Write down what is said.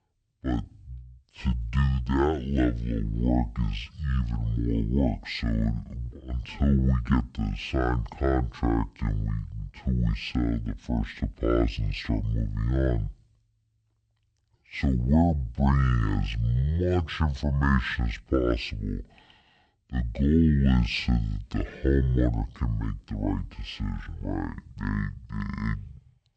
But to do that level of work is even more work. So until we get the signed contract and we, until we sell the first deposit and start moving on. So we're bringing as much information as possible. The goal is so that the homeowner can make the right decision. Right. They, they, they